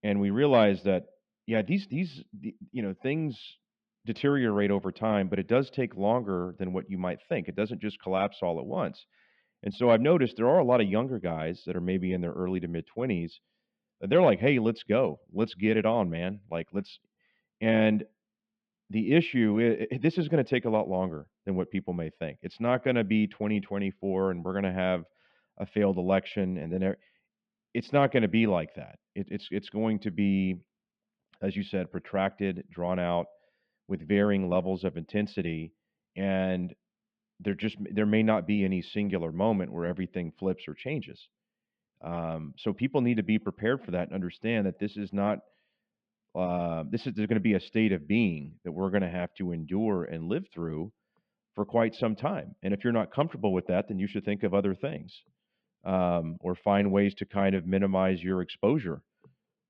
and we realize that, yeah, these these the, you know things deteriorate over time, but it does take longer than what you might think. It doesn't just collapse all at once. And so I've noticed there are a lot of younger guys that are maybe in their early to mid twenties. They're like, hey, let's go, let's get it on, man. Like, let's. And the issue is, this is going to take a lot longer than what people may think. It's not going to be twenty twenty four, and we're going to have a failed election, and then. There- it's not going to be like that it, it's, it's going to be as you said protracted drawn out with varying levels of intensity and there just there may not be any singular moment where everything flips or changes um, so people need to be prepared for that and understand that this is not uh, this is there's going to be a state of being that we're going to have to endure and live through for quite some time and if you're not comfortable with that then you should think of other things um, or find ways to kind of minimize your exposure